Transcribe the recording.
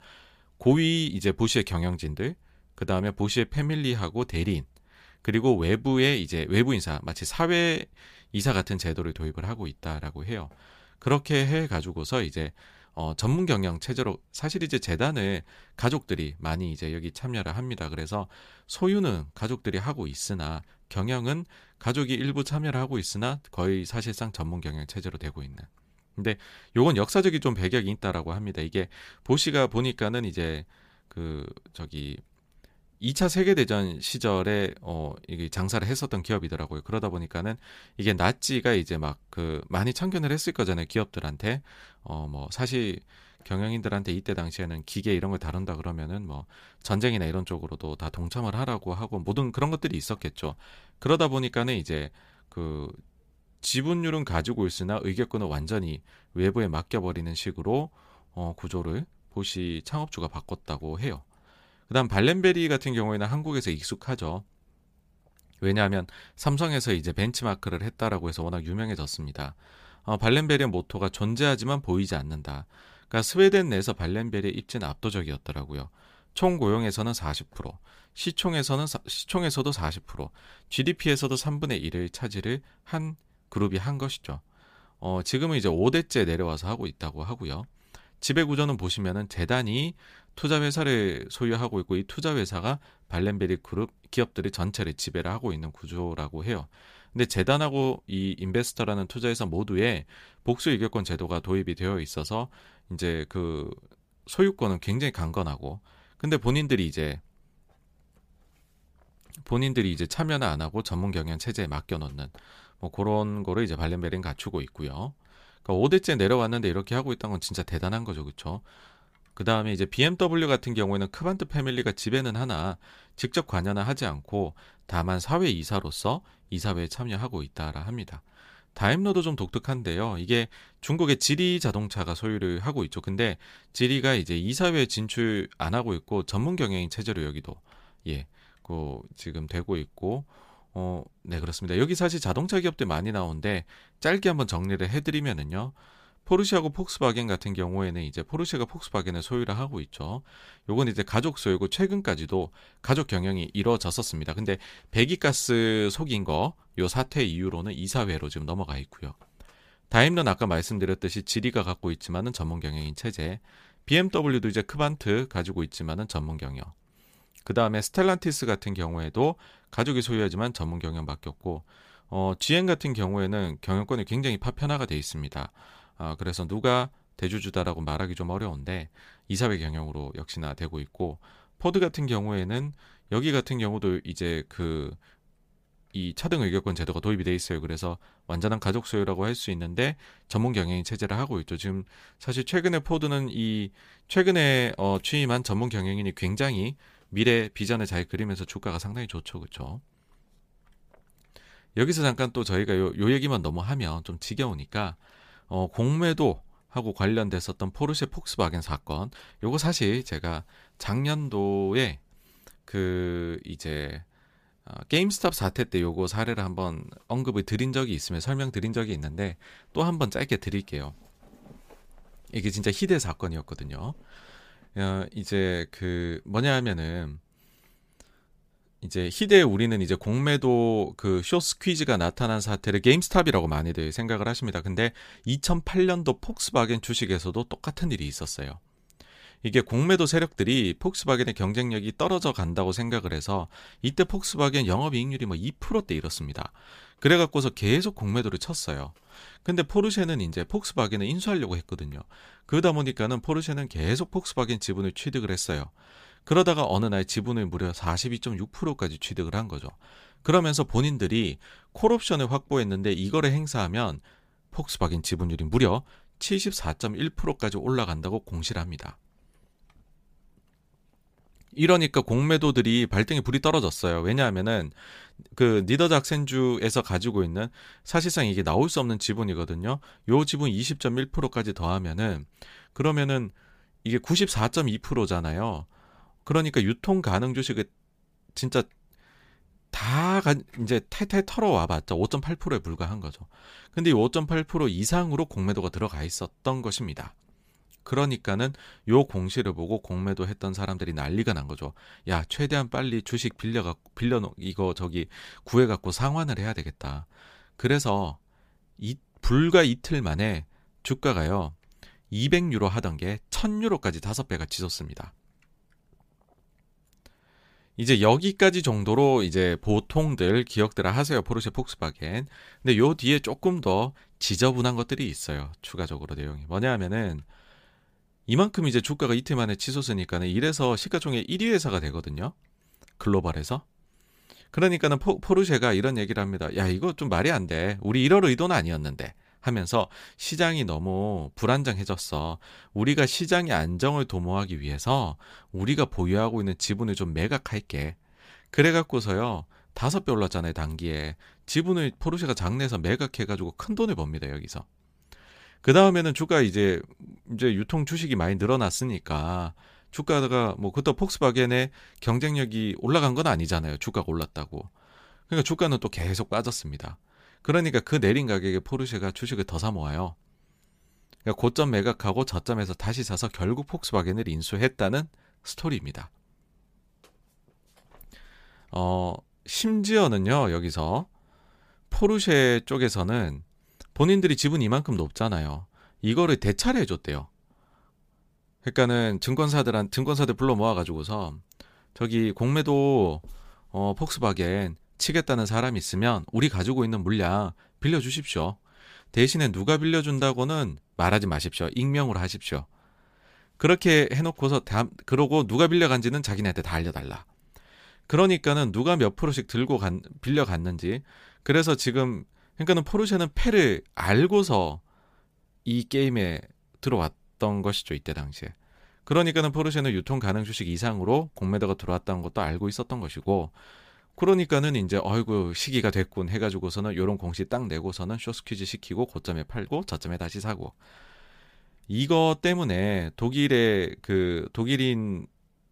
고위 이제 보시의 경영진들 그다음에 보시의 패밀리하고 대리인 그리고 외부의 이제 외부 인사 마치 사회 이사 같은 제도를 도입을 하고 있다라고 해요. 그렇게 해 가지고서 이제 어 전문 경영 체제로 사실 이제 재단의 가족들이 많이 이제 여기 참여를 합니다. 그래서 소유는 가족들이 하고 있으나 경영은 가족이 일부 참여를 하고 있으나 거의 사실상 전문 경영 체제로 되고 있는. 근데 요건 역사적이 좀 배경이 있다라고 합니다. 이게 보시가 보니까는 이제 그 저기 2차 세계대전 시절에, 어, 이게 장사를 했었던 기업이더라고요. 그러다 보니까는, 이게 나치가 이제 막, 그, 많이 참견을 했을 거잖아요. 기업들한테. 어, 뭐, 사실 경영인들한테 이때 당시에는 기계 이런 걸 다룬다 그러면은, 뭐, 전쟁이나 이런 쪽으로도 다 동참을 하라고 하고, 모든 그런 것들이 있었겠죠. 그러다 보니까는 이제, 그, 지분율은 가지고 있으나 의권은 완전히 외부에 맡겨버리는 식으로, 어, 구조를 보시 창업주가 바꿨다고 해요. 그다음 발렌베리 같은 경우에는 한국에서 익숙하죠. 왜냐하면 삼성에서 이제 벤치마크를 했다라고 해서 워낙 유명해졌습니다. 어, 발렌베리의 모토가 존재하지만 보이지 않는다. 그러니까 스웨덴 내에서 발렌베리의 입진 압도적이었더라고요. 총 고용에서는 40%, 시총에서는 사, 시총에서도 40%, GDP에서도 3분의 1을 차지를 한 그룹이 한 것이죠. 어, 지금은 이제 5대째 내려와서 하고 있다고 하고요. 지배구조는 보시면은 재단이 투자 회사를 소유하고 있고 이 투자 회사가 발렌베리 그룹 기업들이 전체를 지배를 하고 있는 구조라고 해요. 근데 재단하고 이 인베스터라는 투자 회사 모두에 복수 의결권 제도가 도입이 되어 있어서 이제 그 소유권은 굉장히 강건하고 근데 본인들이 이제 본인들이 이제 참여나안 하고 전문 경영 체제에 맡겨 놓는 뭐 그런 거를 이제 발렌베린 갖추고 있고요. 그러 그러니까 5대째 내려왔는데 이렇게 하고 있던 건 진짜 대단한 거죠. 그렇죠? 그다음에 이제 BMW 같은 경우에는 크반트 패밀리가 지배는 하나 직접 관여나 하지 않고 다만 사회 이사로서 이사회에 참여하고 있다라 합니다. 다임러도 좀 독특한데요. 이게 중국의 지리 자동차가 소유를 하고 있죠. 근데 지리가 이제 이사회 에 진출 안 하고 있고 전문 경영인 체제로 여기도 예. 그 지금 되고 있고 어 네, 그렇습니다. 여기 사실 자동차 기업들 많이 나오는데 짧게 한번 정리를 해 드리면은요. 포르쉐하고 폭스바겐 같은 경우에는 이제 포르쉐가 폭스바겐을 소유를 하고 있죠 요건 이제 가족 소유고 최근까지도 가족 경영이 이루어졌었습니다 근데 배기가스 속인 거요 사태 이후로는 이사회로 지금 넘어가 있고요 다임런 아까 말씀드렸듯이 지리가 갖고 있지만 은 전문 경영인 체제 BMW도 이제 크반트 가지고 있지만 은 전문 경영 그 다음에 스텔란티스 같은 경우에도 가족이 소유하지만 전문 경영 바뀌었고 어 GM 같은 경우에는 경영권이 굉장히 파편화가 돼 있습니다 그래서 누가 대주주다라고 말하기 좀 어려운데 이사회 경영으로 역시나 되고 있고 포드 같은 경우에는 여기 같은 경우도 이제 그이 차등 의견권 제도가 도입이 돼 있어요. 그래서 완전한 가족 소유라고 할수 있는데 전문 경영인 체제를 하고 있죠. 지금 사실 최근에 포드는 이 최근에 어 취임한 전문 경영인이 굉장히 미래 비전을 잘 그리면서 주가가 상당히 좋죠, 그렇죠? 여기서 잠깐 또 저희가 요 얘기만 너무 하면 좀 지겨우니까. 어 공매도 하고 관련됐었던 포르쉐 폭스바겐 사건 요거 사실 제가 작년도에 그 이제 어, 게임 스탑 사태 때 요거 사례를 한번 언급을 드린 적이 있으면 설명 드린 적이 있는데 또 한번 짧게 드릴게요 이게 진짜 희대 사건이었거든요 어, 이제 그 뭐냐 면은 이제 희대의 우리는 이제 공매도 그 쇼스 퀴즈가 나타난 사태를 게임 스탑이라고 많이들 생각을 하십니다. 근데 2008년도 폭스바겐 주식에서도 똑같은 일이 있었어요. 이게 공매도 세력들이 폭스바겐의 경쟁력이 떨어져 간다고 생각을 해서 이때 폭스바겐 영업이익률이 뭐2%대 이렇습니다. 그래 갖고서 계속 공매도를 쳤어요. 근데 포르쉐는 이제 폭스바겐을 인수하려고 했거든요. 그러다 보니까는 포르쉐는 계속 폭스바겐 지분을 취득을 했어요. 그러다가 어느 날 지분을 무려 42.6%까지 취득을 한 거죠. 그러면서 본인들이 콜옵션을 확보했는데 이거를 행사하면 폭스바겐 지분율이 무려 74.1%까지 올라간다고 공시를 합니다. 이러니까 공매도들이 발등에 불이 떨어졌어요. 왜냐하면은 그니더작센주에서 가지고 있는 사실상 이게 나올 수 없는 지분이거든요. 요 지분 20.1%까지 더하면은 그러면은 이게 94.2%잖아요. 그러니까 유통 가능 주식을 진짜 다 이제 태탈 털어 와봤죠 5.8%에 불과한 거죠. 근데 5.8% 이상으로 공매도가 들어가 있었던 것입니다. 그러니까는 요 공시를 보고 공매도 했던 사람들이 난리가 난 거죠. 야 최대한 빨리 주식 빌려가 빌려놓 이거 저기 구해갖고 상환을 해야 되겠다. 그래서 이 불과 이틀 만에 주가가요 200 유로 하던 게1,000 유로까지 다섯 배가 치솟습니다. 이제 여기까지 정도로 이제 보통들 기억들 하세요. 포르쉐 폭스바겐. 근데 요 뒤에 조금 더 지저분한 것들이 있어요. 추가적으로 내용이. 뭐냐면은 이만큼 이제 주가가 이틀 만에 치솟으니까는 이래서 시가총액 1위 회사가 되거든요. 글로벌에서. 그러니까는 포, 포르쉐가 이런 얘기를 합니다. 야 이거 좀 말이 안 돼. 우리 이러 의도는 아니었는데. 하면서 시장이 너무 불안정해졌어 우리가 시장의 안정을 도모하기 위해서 우리가 보유하고 있는 지분을 좀 매각할게. 그래 갖고서요. 다섯 배 올랐잖아요, 단기에. 지분을 포르쉐가 장내에서 매각해 가지고 큰 돈을 법니다. 여기서. 그다음에는 주가 이제 이제 유통 주식이 많이 늘어났으니까 주가가 뭐 그것도 폭스바겐의 경쟁력이 올라간 건 아니잖아요. 주가가 올랐다고. 그러니까 주가는 또 계속 빠졌습니다. 그러니까 그 내린 가격에 포르쉐가 주식을 더사 모아요. 그러니까 고점 매각하고 저점에서 다시 사서 결국 폭스바겐을 인수했다는 스토리입니다. 어, 심지어는요 여기서 포르쉐 쪽에서는 본인들이 지분 이만큼 높잖아요. 이거를 대차례 줬대요. 그러니까는 증권사들한 증권사들 불러 모아가지고서 저기 공매도 어, 폭스바겐 치겠다는 사람이 있으면 우리 가지고 있는 물량 빌려 주십시오. 대신에 누가 빌려 준다고는 말하지 마십시오. 익명으로 하십시오. 그렇게 해 놓고서 그러고 누가 빌려 간지는 자기네한테 다 알려 달라. 그러니까는 누가 몇 프로씩 들고 간 빌려 갔는지. 그래서 지금 그러니까는 포르쉐는 패를 알고서 이 게임에 들어왔던 것이죠, 이때 당시에. 그러니까는 포르쉐는 유통 가능 수식 이상으로 공매도가 들어왔다는 것도 알고 있었던 것이고 그러니까는 이제 아이고 시기가 됐군 해가지고서는 요런 공시 딱 내고서는 쇼스퀴즈 시키고 고점에 팔고 저점에 다시 사고 이거 때문에 독일의 그 독일인